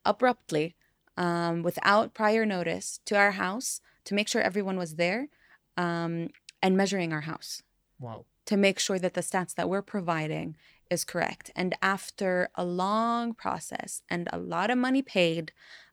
abruptly, um, without prior notice, to our house. To make sure everyone was there, um, and measuring our house, wow! To make sure that the stats that we're providing is correct, and after a long process and a lot of money paid,